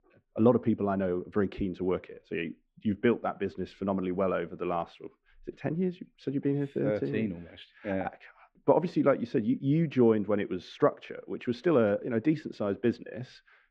a lot of people I know are very keen to work here. So you, you've built that business phenomenally well over the last—is well, it ten years? You said you've been here 13? thirteen, almost. Yeah. But obviously, like you said, you, you joined when it was structure, which was still a you know a decent sized business,